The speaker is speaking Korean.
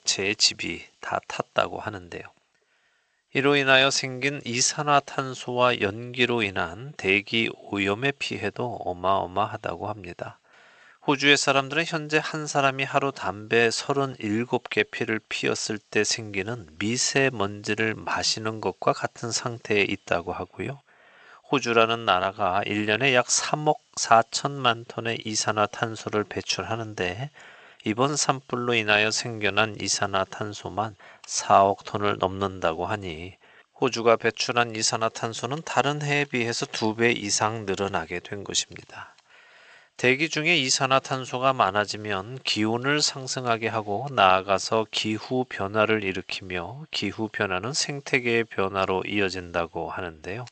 집이 다 탔다고 하는데요. 이로 인하여 생긴 이산화탄소와 연기로 인한 대기 오염의 피해도 어마어마하다고 합니다. 호주의 사람들은 현재 한 사람이 하루 담배 37개 피를 피었을 때 생기는 미세먼지를 마시는 것과 같은 상태에 있다고 하고요. 호주라는 나라가 1년에 약 3억 4천만 톤의 이산화탄소를 배출하는데 이번 산불로 인하여 생겨난 이산화탄소만 4억 톤을 넘는다고 하니 호주가 배출한 이산화탄소는 다른 해에 비해서 두배 이상 늘어나게 된 것입니다. 대기 중에 이산화탄소가 많아지면 기온을 상승하게 하고 나아가서 기후 변화를 일으키며 기후 변화는 생태계의 변화로 이어진다고 하는데요.